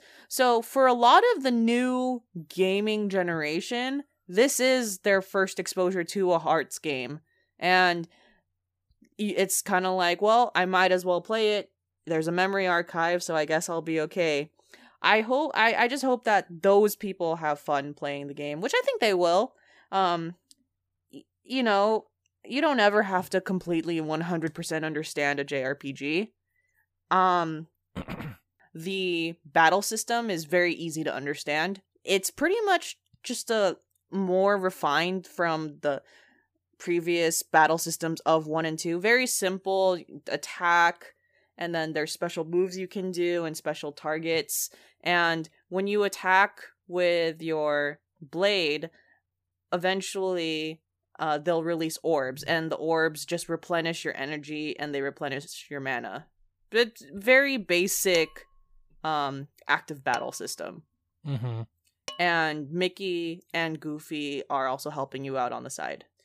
So for a lot of the new gaming generation, this is their first exposure to a Hearts game and it's kind of like, well, I might as well play it. There's a memory archive so I guess I'll be okay. I hope I, I just hope that those people have fun playing the game, which I think they will. Um y- you know, you don't ever have to completely 100% understand a JRPG um the battle system is very easy to understand it's pretty much just a more refined from the previous battle systems of one and two very simple attack and then there's special moves you can do and special targets and when you attack with your blade eventually uh they'll release orbs and the orbs just replenish your energy and they replenish your mana but very basic um active battle system. Mm-hmm. And Mickey and Goofy are also helping you out on the side.